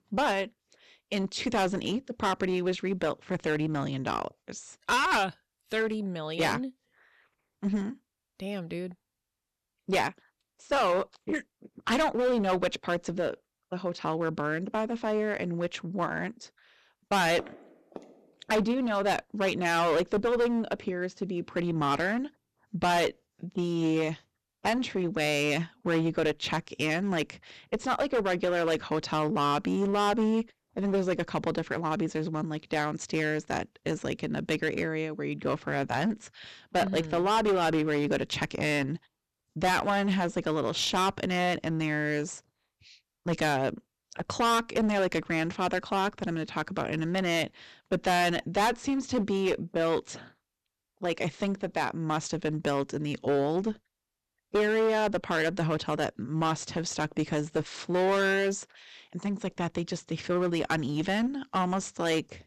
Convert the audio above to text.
But in 2008, the property was rebuilt for thirty million dollars. Ah, thirty million. Yeah. Mm-hmm. Damn, dude. Yeah. So I don't really know which parts of the, the hotel were burned by the fire and which weren't. But I do know that right now, like the building appears to be pretty modern. But the entryway where you go to check in, like it's not like a regular like hotel lobby lobby. I think there's like a couple different lobbies. There's one like downstairs that is like in a bigger area where you'd go for events. But mm-hmm. like the lobby lobby where you go to check in that one has like a little shop in it and there's like a a clock in there like a grandfather clock that I'm going to talk about in a minute but then that seems to be built like I think that that must have been built in the old area the part of the hotel that must have stuck because the floors and things like that they just they feel really uneven almost like